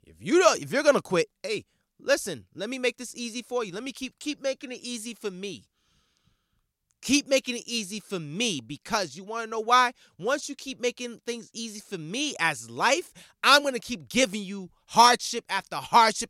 If you don't, if you're gonna quit, hey, listen. Let me make this easy for you. Let me keep keep making it easy for me. Keep making it easy for me because you wanna know why? Once you keep making things easy for me, as life, I'm gonna keep giving you hardship after